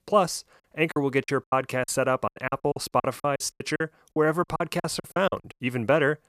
plus Anchor will get your podcast set up on Apple Spotify Stitcher wherever podcasts are found even better